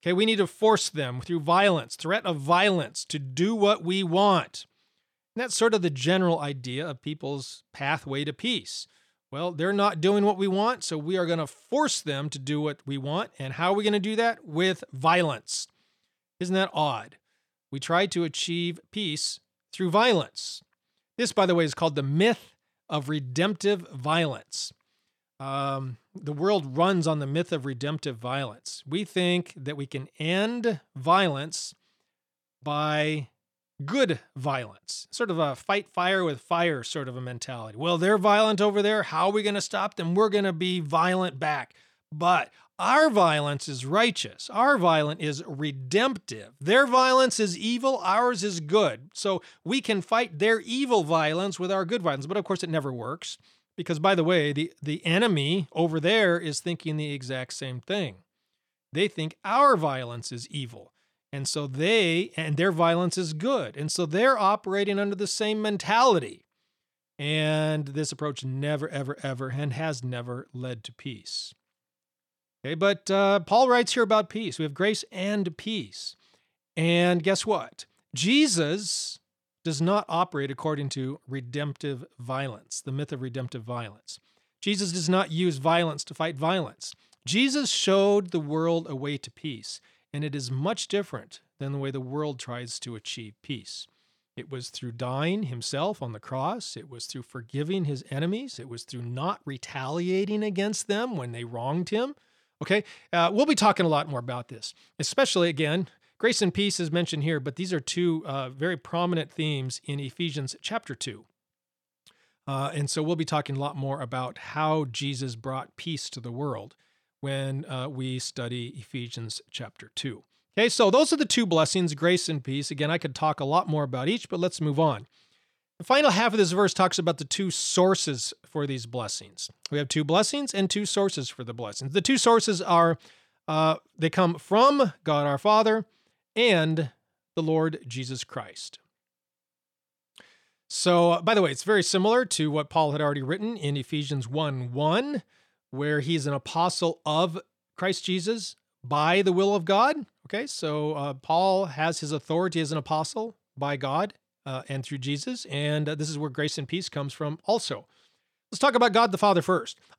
we need to force them through violence, threat of violence, to do what we want. And that's sort of the general idea of people's pathway to peace. Well, they're not doing what we want, so we are going to force them to do what we want. And how are we going to do that? With violence. Isn't that odd? We try to achieve peace through violence. This, by the way, is called the myth of redemptive violence. Um, the world runs on the myth of redemptive violence. We think that we can end violence by. Good violence, sort of a fight fire with fire sort of a mentality. Well, they're violent over there. How are we going to stop them? We're going to be violent back. But our violence is righteous, our violence is redemptive. Their violence is evil, ours is good. So we can fight their evil violence with our good violence. But of course, it never works because, by the way, the, the enemy over there is thinking the exact same thing. They think our violence is evil. And so they, and their violence is good. And so they're operating under the same mentality. And this approach never, ever, ever and has never led to peace. Okay, but uh, Paul writes here about peace. We have grace and peace. And guess what? Jesus does not operate according to redemptive violence, the myth of redemptive violence. Jesus does not use violence to fight violence. Jesus showed the world a way to peace. And it is much different than the way the world tries to achieve peace. It was through dying himself on the cross. It was through forgiving his enemies. It was through not retaliating against them when they wronged him. Okay, uh, we'll be talking a lot more about this, especially again, grace and peace is mentioned here, but these are two uh, very prominent themes in Ephesians chapter 2. Uh, and so we'll be talking a lot more about how Jesus brought peace to the world when uh, we study Ephesians chapter 2. Okay, so those are the two blessings, grace and peace. Again, I could talk a lot more about each, but let's move on. The final half of this verse talks about the two sources for these blessings. We have two blessings and two sources for the blessings. The two sources are, uh, they come from God our Father and the Lord Jesus Christ. So, uh, by the way, it's very similar to what Paul had already written in Ephesians 1.1. 1, 1 where he's an apostle of christ jesus by the will of god okay so uh, paul has his authority as an apostle by god uh, and through jesus and uh, this is where grace and peace comes from also let's talk about god the father first